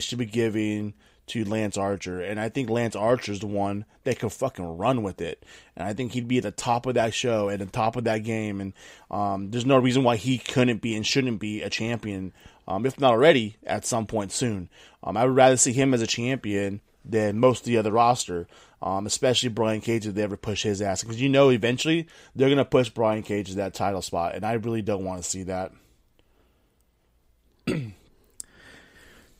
should be giving to Lance Archer, and I think Lance Archer's the one that could fucking run with it. And I think he'd be at the top of that show and the top of that game. And um, there's no reason why he couldn't be and shouldn't be a champion. Um, if not already, at some point soon. Um, I would rather see him as a champion than most of the other roster. Um, especially Brian Cage if they ever push his ass. Because you know eventually they're gonna push Brian Cage to that title spot, and I really don't want to see that.